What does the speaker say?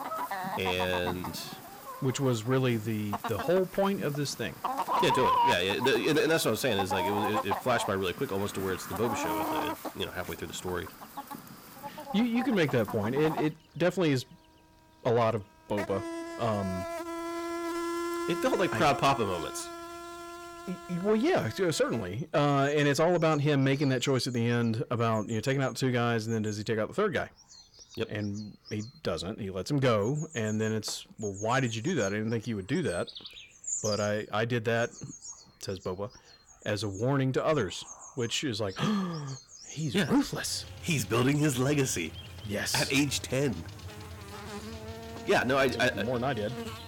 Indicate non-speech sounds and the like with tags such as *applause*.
and which was really the the whole point of this thing. Yeah, totally. Yeah, it, the, and, and that's what I was saying is like it was it, it flashed by really quick, almost to where it's the Boba Show at the at, you know halfway through the story. You, you can make that point. It, it definitely is a lot of Boba. Um, it felt like I, proud Papa moments. Well, yeah, certainly. Uh, and it's all about him making that choice at the end about you know taking out two guys, and then does he take out the third guy? Yep. And he doesn't. He lets him go. And then it's well, why did you do that? I didn't think you would do that. But I I did that, says Boba, as a warning to others, which is like. *gasps* He's yeah. ruthless. He's building his legacy. Yes, at age ten. Yeah, no. I, I more I, I, than I did.